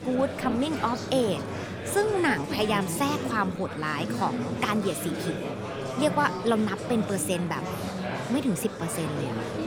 good coming of age ซึ่งหนังพยายามแทรกความโหดร้ายของการเหยียดสีผิวเรียกว่าเรานับเป็นเปอร์เซนต์แบบไม่ถึง10%เลยอะเพ